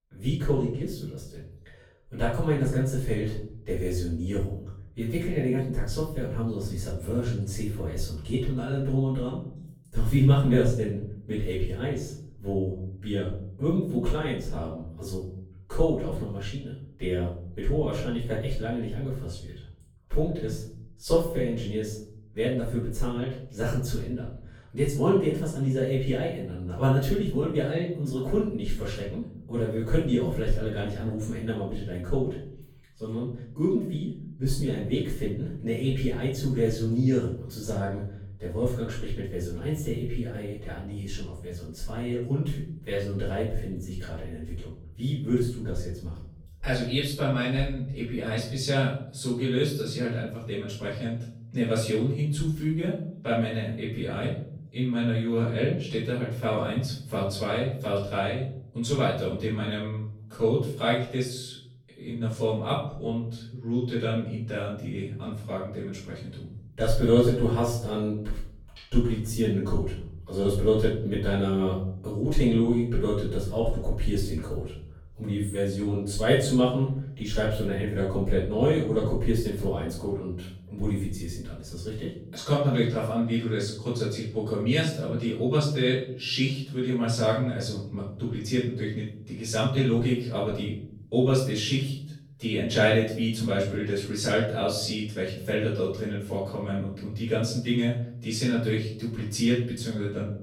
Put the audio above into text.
Wie korrigierst du das denn? Und da kommen wir in das ganze Feld der Versionierung. Wir entwickeln ja den ganzen Tag Software und haben sowas wie Subversion, CVS und Git und allem Drum und Dran. Doch wie machen wir das denn mit APIs, wo wir irgendwo Clients haben, also Code auf einer Maschine, der mit hoher Wahrscheinlichkeit echt lange nicht angefasst wird. Punkt ist, Software-Engineers werden dafür bezahlt, Sachen zu ändern. Und jetzt wollen wir etwas an dieser API ändern. Aber natürlich wollen wir all unsere Kunden nicht verschrecken. Oder wir können die auch vielleicht alle gar nicht anrufen, änder mal bitte deinen Code. Sondern irgendwie müssen wir einen Weg finden, eine API zu versionieren und zu sagen. Der Wolfgang spricht mit Version 1 der API, der Andi ist schon auf Version 2 und Version 3 befindet sich gerade in Entwicklung. Wie würdest du das jetzt machen? Also, ich habe es bei meinen APIs bisher so gelöst, dass ich halt einfach dementsprechend eine Version hinzufüge bei meiner API. In meiner URL steht da halt V1, V2, V3 und so weiter. Und in meinem Code frage ich das in einer Form ab und route dann intern die Anfragen dementsprechend um. Das bedeutet, du hast dann duplizierenden Code. Also das bedeutet, mit deiner Routing-Logik bedeutet das auch, du kopierst den Code. Um die Version 2 zu machen, die schreibst du dann entweder komplett neu oder kopierst den V1-Code und modifizierst ihn dann. Ist das richtig? Es kommt natürlich darauf an, wie du das grundsätzlich programmierst, aber die oberste Schicht, würde ich mal sagen, also man dupliziert natürlich nicht die gesamte Logik, aber die oberste Schicht die entscheidet, wie zum Beispiel das Result aussieht, welche Felder dort drinnen vorkommen und, und die ganzen Dinge, die sind natürlich dupliziert bzw. dann